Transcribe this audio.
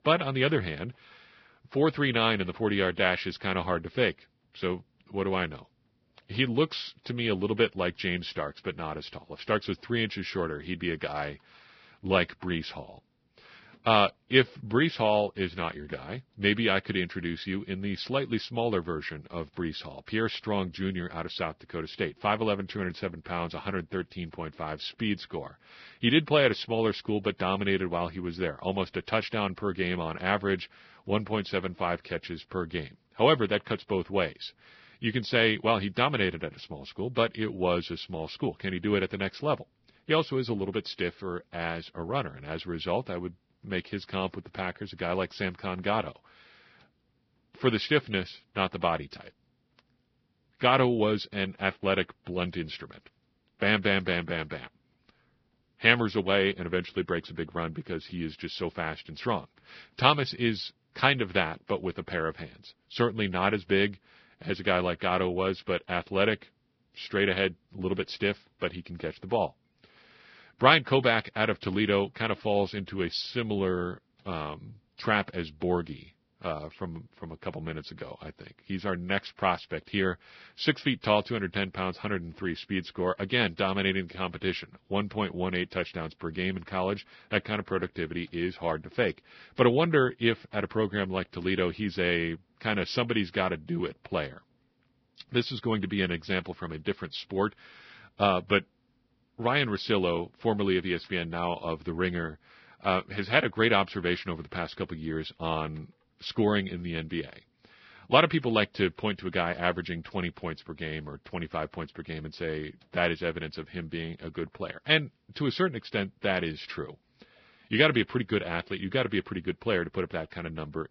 but on the other hand, four three nine and the forty yard dash is kind of hard to fake. So what do I know? He looks to me a little bit like James Starks, but not as tall. If Starks was three inches shorter, he'd be a guy. Like Brees Hall. Uh, if Brees Hall is not your guy, maybe I could introduce you in the slightly smaller version of Brees Hall. Pierre Strong Jr. out of South Dakota State. 5'11, 207 pounds, 113.5 speed score. He did play at a smaller school, but dominated while he was there. Almost a touchdown per game on average, 1.75 catches per game. However, that cuts both ways. You can say, well, he dominated at a small school, but it was a small school. Can he do it at the next level? He also is a little bit stiffer as a runner. And as a result, I would make his comp with the Packers a guy like Sam Con Gatto for the stiffness, not the body type. Gatto was an athletic, blunt instrument. Bam, bam, bam, bam, bam. Hammers away and eventually breaks a big run because he is just so fast and strong. Thomas is kind of that, but with a pair of hands. Certainly not as big as a guy like Gatto was, but athletic, straight ahead, a little bit stiff, but he can catch the ball. Brian Kobach out of Toledo kind of falls into a similar um, trap as Borgi uh, from, from a couple minutes ago, I think. He's our next prospect here. Six feet tall, 210 pounds, 103 speed score. Again, dominating competition. 1.18 touchdowns per game in college. That kind of productivity is hard to fake. But I wonder if at a program like Toledo, he's a kind of somebody's got to do it player. This is going to be an example from a different sport. Uh, but Ryan Rosillo, formerly of ESPN, now of The Ringer, uh, has had a great observation over the past couple of years on scoring in the NBA. A lot of people like to point to a guy averaging 20 points per game or 25 points per game and say that is evidence of him being a good player. And to a certain extent, that is true. You got to be a pretty good athlete. You have got to be a pretty good player to put up that kind of number